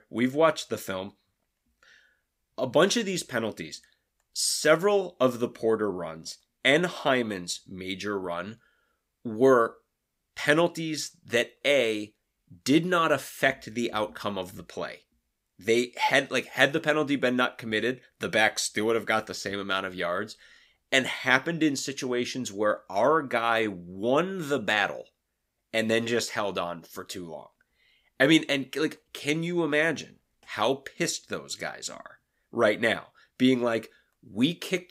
we've watched the film. a bunch of these penalties, several of the porter runs and Hyman's major run were penalties that a did not affect the outcome of the play. They had like had the penalty been not committed, the backs still would have got the same amount of yards and happened in situations where our guy won the battle and then just held on for too long i mean and like can you imagine how pissed those guys are right now being like we kicked